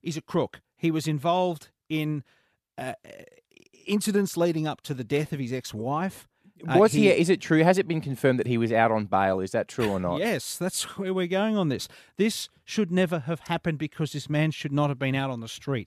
he's a crook. He was involved in uh, incidents leading up to the death of his ex wife was uh, he, he is it true has it been confirmed that he was out on bail is that true or not yes that's where we're going on this this should never have happened because this man should not have been out on the